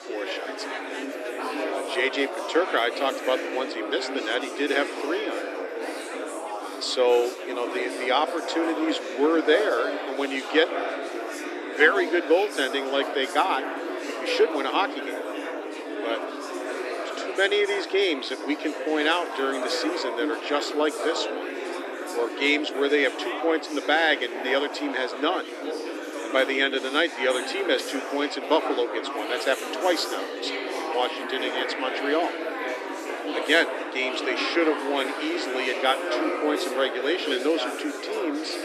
four shots on net. Uh, J.J. Paterka, I talked about the ones he missed the net, he did have three on goal. Uh, so you know the the opportunities were there, and when you get very good goaltending like they got, you should win a hockey game. But there's too many of these games that we can point out during the season that are just like this one, or games where they have two points in the bag and the other team has none, and by the end of the night the other team has two points and Buffalo gets one. That's happened twice now recently in Washington against Montreal. Again, games they should have won easily and gotten two points in regulation. And those are two teams